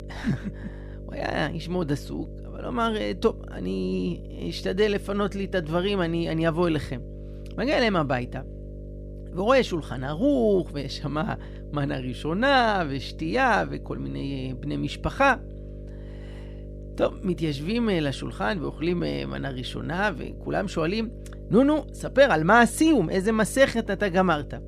היה איש מאוד עסוק, אבל הוא אמר, טוב, אני אשתדל לפנות לי את הדברים, אני, אני אבוא אליכם. מגיע אליהם הביתה, ורואה שולחן ערוך, ושמה מנה ראשונה, ושתייה, וכל מיני בני משפחה. טוב, מתיישבים לשולחן ואוכלים מנה ראשונה, וכולם שואלים, נו, נו, ספר על מה הסיום, איזה מסכת אתה גמרת.